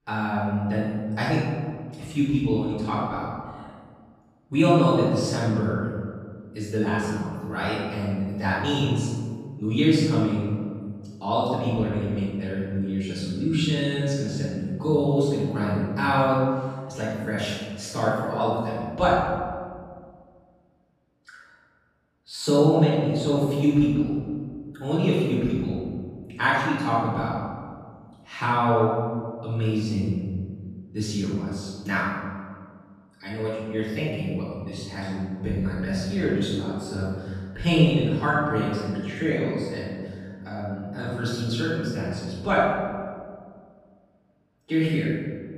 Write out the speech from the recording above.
that I think a few people only talk about. We all know that December is the last month, right? And that means New Year's coming. All of the people are gonna make their New Year's resolutions, gonna set new goals, it's gonna grind it out. It's like a fresh Start for all of them. But so many, so few people, only a few people actually talk about how amazing this year was. Now, I know what you're thinking well, this hasn't been my best year. There's lots of pain and heartbreaks and betrayals and um, unforeseen circumstances, but you're here.